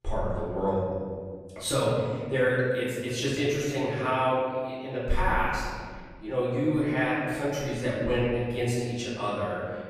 part of the world. So there, it's, it's just interesting how in the past, you know, you had countries that went against each other